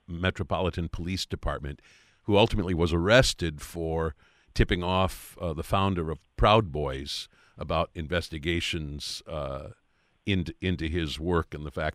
Metropolitan Police Department, who ultimately was arrested for tipping off uh, the founder of Proud Boys about investigations. Uh, into his work and the